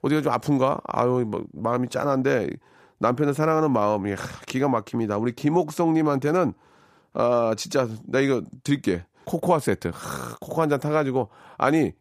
어디가 좀 아픈가? 아유 마음이 짠한데 남편을 사랑하는 마음이 기가 막힙니다. 우리 김옥성님한테는 아 진짜 나 이거 드릴게 코코아 세트 코코아 한잔타 가지고 아니